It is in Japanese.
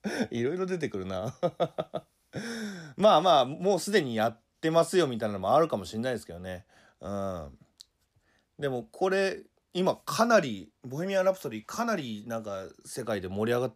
いろいろ出てくるな まあまあもうすでにやってますよみたいなのもあるかもしれないですけどねうんでもこれ今かなり「ボヘミアン・ラプソディ」かなりなんか世界で盛り上が